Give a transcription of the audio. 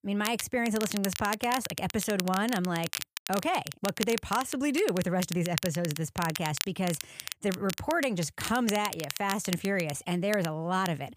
I mean my experience of listening to this podcast like episode 1 I'm like okay what could they possibly do with the rest of these episodes of this podcast because the reporting just comes at you fast and furious and there's a lot of it.